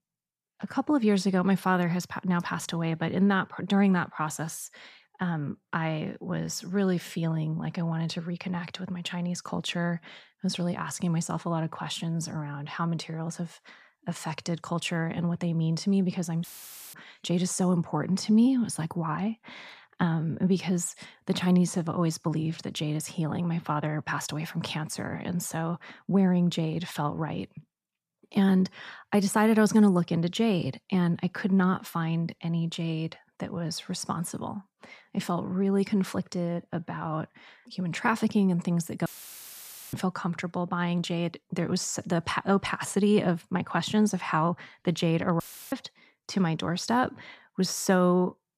a couple of years ago my father has now passed away but in that during that process um, i was really feeling like i wanted to reconnect with my chinese culture i was really asking myself a lot of questions around how materials have affected culture and what they mean to me because i'm jade is so important to me i was like why um, because the Chinese have always believed that jade is healing. My father passed away from cancer, and so wearing jade felt right. And I decided I was going to look into jade, and I could not find any jade that was responsible. I felt really conflicted about human trafficking and things that go didn't feel comfortable buying jade. There was the pa- opacity of my questions of how the jade arrived to my doorstep was so.